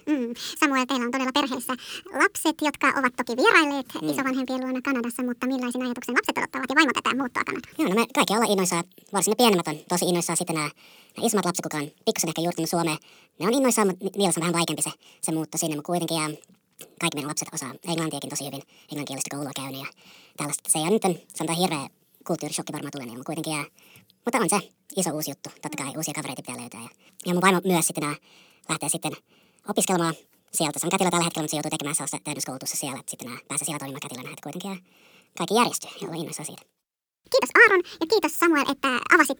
Mm. Samuel, teillä on todella perheessä lapset, jotka ovat toki vierailleet mm. isovanhempien luona Kanadassa, mutta millaisin ajatukseen lapset odottavat ja tätä muuttoa Kanadaan? Joo, no me kaikki ollaan innoissaan. Varsin ne pienemmät on tosi innoissaan. Sitten nämä, nämä isommat lapset, kuka pikkusen ehkä juurtunut Suomeen, ne on innoissaan, mutta ni- niillä on vähän vaikeampi se se muutto sinne, mutta kuitenkin jää. kaikki meidän lapset osaa englantiakin tosi hyvin, englanninkielistä koulua käynyt ja tällaista. Se ei ole nyt sanotaan hirveä kulttuurishokki varmaan tulee niin kuitenkin jää. Mutta on se iso uusi juttu. Totta mm. kai uusia kavereita pitää löytää. Ja, ja mun vaimo myös sitten lähtee sitten opiskelemaan sieltä. Se on kätilö tällä hetkellä, mutta se joutuu tekemään sellaista täydennyskoulutusta siellä, että sitten nämä pääsee siellä toimimaan kätilönä. Että kuitenkin ja kaikki järjestyy ja olla innoissaan siitä. Kiitos Aaron ja kiitos Samuel, että